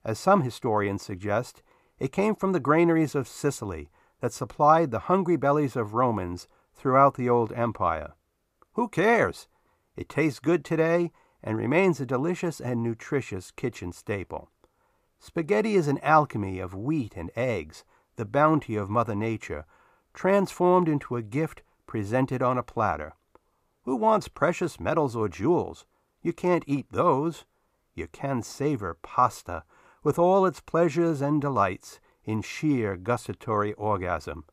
as some historians suggest, it came from the granaries of Sicily that supplied the hungry bellies of Romans throughout the old empire. Who cares? It tastes good today. And remains a delicious and nutritious kitchen staple. Spaghetti is an alchemy of wheat and eggs, the bounty of Mother Nature, transformed into a gift presented on a platter. Who wants precious metals or jewels? You can't eat those. You can savor pasta, with all its pleasures and delights, in sheer gustatory orgasm.